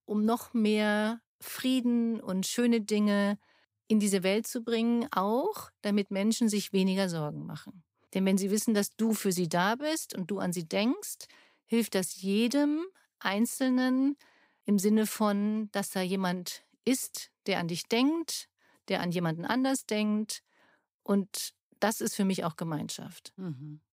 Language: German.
um noch mehr Frieden und schöne Dinge in diese Welt zu bringen, auch damit Menschen sich weniger Sorgen machen. Denn wenn sie wissen, dass du für sie da bist und du an sie denkst, hilft das jedem Einzelnen. Im Sinne von, dass da jemand ist, der an dich denkt, der an jemanden anders denkt. Und das ist für mich auch Gemeinschaft.